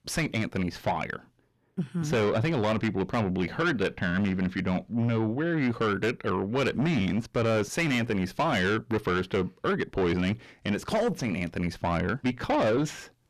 St. Anthony's Fire. Mm-hmm. So I think a lot of people have probably heard that term, even if you don't know where you heard it or what it means. But uh, St. Anthony's Fire refers to ergot poisoning, and it's called St. Anthony's Fire because